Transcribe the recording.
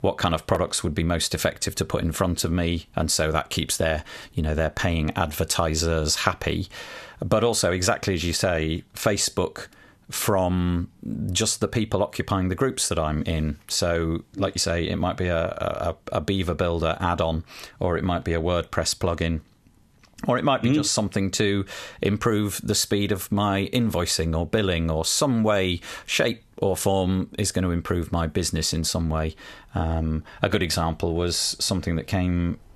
what kind of products would be most effective to put in front of me. And so that keeps their, you know, their paying advertisers happy. But also exactly as you say, Facebook from just the people occupying the groups that I'm in so like you say it might be a, a, a beaver builder add-on or it might be a wordpress plugin or it might be mm. just something to improve the speed of my invoicing or billing or some way shape or form is going to improve my business in some way um a good example was something that came